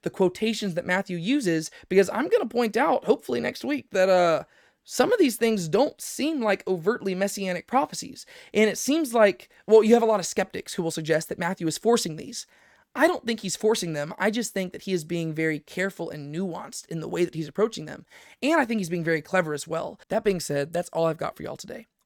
the quotations that Matthew uses because I'm going to point out hopefully next week that uh some of these things don't seem like overtly messianic prophecies. And it seems like, well, you have a lot of skeptics who will suggest that Matthew is forcing these. I don't think he's forcing them. I just think that he is being very careful and nuanced in the way that he's approaching them. And I think he's being very clever as well. That being said, that's all I've got for y'all today.